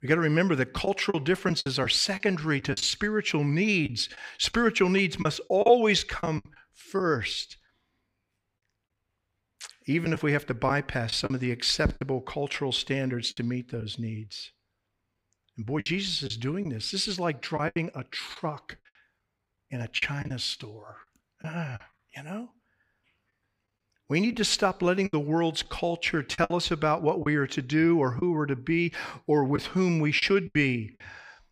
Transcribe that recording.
got to remember that cultural differences are secondary to spiritual needs. Spiritual needs must always come first, even if we have to bypass some of the acceptable cultural standards to meet those needs. And boy, Jesus is doing this. This is like driving a truck in a China store. Uh, you know? We need to stop letting the world's culture tell us about what we are to do or who we're to be or with whom we should be.